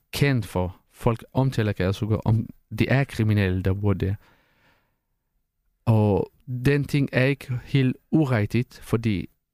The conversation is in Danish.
kendt for, folk omtaler Karasugur, om det er kriminelle, der bor der. Og den ting er ikke helt urettet, fordi